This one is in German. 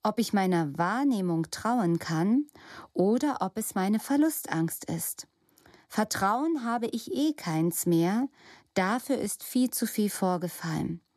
ob ich meiner Wahrnehmung trauen kann, oder ob es meine Verlustangst ist? Vertrauen habe ich eh keins mehr, dafür ist viel zu viel vorgefallen.